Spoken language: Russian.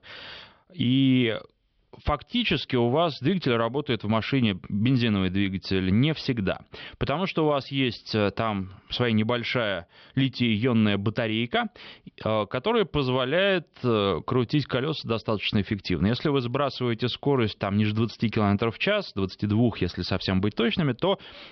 и фактически у вас двигатель работает в машине, бензиновый двигатель, не всегда. Потому что у вас есть там своя небольшая литий батарейка, которая позволяет крутить колеса достаточно эффективно. Если вы сбрасываете скорость там ниже 20 км в час, 22, если совсем быть точными, то